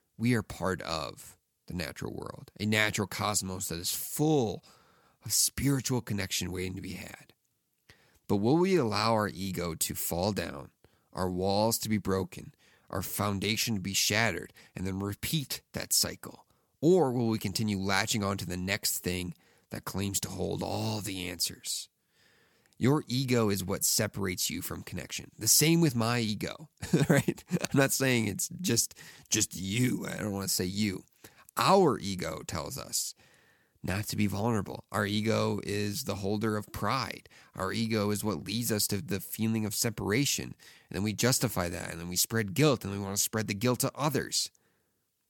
We are part of the natural world, a natural cosmos that is full of spiritual connection waiting to be had. But will we allow our ego to fall down, our walls to be broken? our foundation to be shattered and then repeat that cycle or will we continue latching on to the next thing that claims to hold all the answers your ego is what separates you from connection the same with my ego right i'm not saying it's just just you i don't want to say you our ego tells us not to be vulnerable. Our ego is the holder of pride. Our ego is what leads us to the feeling of separation. And then we justify that and then we spread guilt and we want to spread the guilt to others.